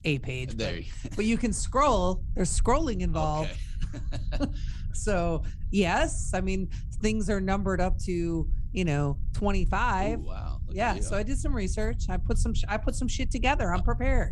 a page, there you but you can scroll. There's scrolling involved. Okay. so yes, I mean things are numbered up to you know 25. Ooh, wow. Look yeah. So I did some research. I put some I put some shit together. I'm prepared.